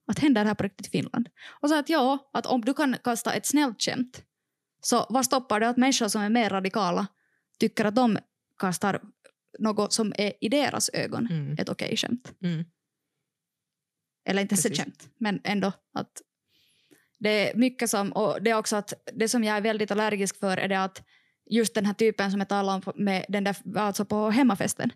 Vad Händer det här på riktigt i Finland? Och så att ja, att om du kan kasta ett snällt kämt. så vad stoppar det att människor som är mer radikala tycker att de kastar något som är i deras ögon är mm. ett okej okay, mm. Eller inte så känt men ändå. att Det är mycket som det det är också att det som jag är väldigt allergisk för är det att... Just den här typen som jag talar om med den där, alltså på hemmafesten.